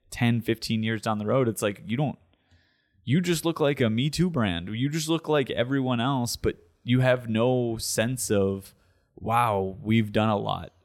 10 15 years down the road it's like you don't you just look like a me too brand you just look like everyone else but you have no sense of Wow, we've done a lot